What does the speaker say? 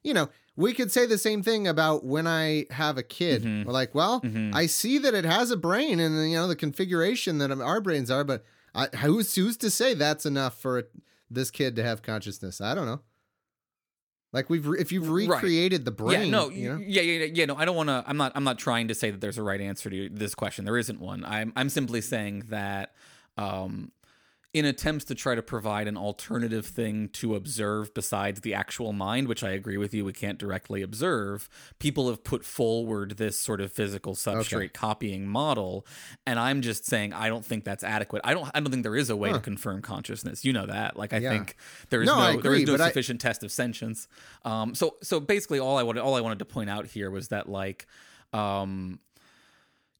You know, we could say the same thing about when I have a kid. Mm-hmm. We're like, well, mm-hmm. I see that it has a brain, and you know the configuration that our brains are. But I, who's, who's to say that's enough for this kid to have consciousness? I don't know. Like, we've if you've recreated right. the brain, yeah, no, you know? yeah, yeah, yeah, No, I don't want to. I'm not. I'm not trying to say that there's a right answer to this question. There isn't one. I'm. I'm simply saying that. Um, in attempts to try to provide an alternative thing to observe besides the actual mind, which I agree with you, we can't directly observe. People have put forward this sort of physical substrate okay. copying model, and I'm just saying I don't think that's adequate. I don't. I don't think there is a way huh. to confirm consciousness. You know that. Like I yeah. think there is no, no, agree, there is no sufficient I... test of sentience. Um, so so basically all I wanted all I wanted to point out here was that like. Um,